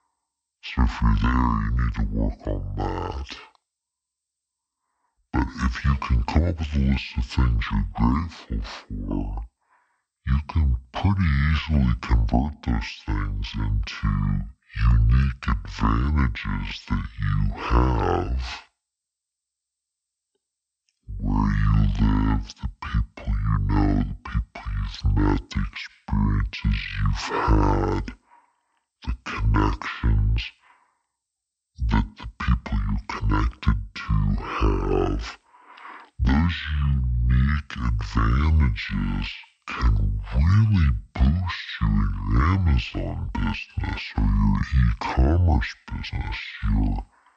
So if you're there, you need to work on that. But if you can come up with a list of things you're grateful for, you can pretty easily convert those things into unique advantages that you have where you live, the people you know, the people you've met, the experiences you've had, the connections that the people you're connected to have those unique advantages can really boost you in your amazon business or your e-commerce business your